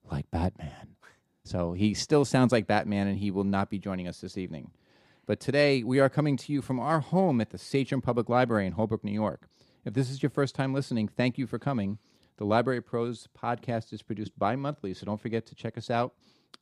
uh, like batman. so he still sounds like batman and he will not be joining us this evening. but today, we are coming to you from our home at the sachem public library in holbrook, new york. if this is your first time listening, thank you for coming. the library pros podcast is produced bi-monthly, so don't forget to check us out.